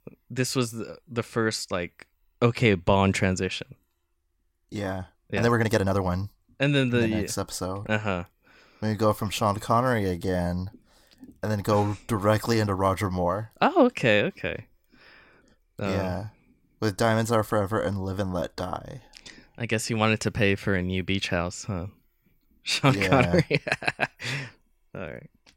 this was the, the first like okay bond transition, yeah. yeah. And then we're gonna get another one and then the, in the next uh-huh. episode. Uh huh. We go from Sean Connery again, and then go directly into Roger Moore. Oh okay okay. Uh-huh. Yeah, with Diamonds Are Forever and Live and Let Die. I guess he wanted to pay for a new beach house, huh? Sean yeah. Connery. All right.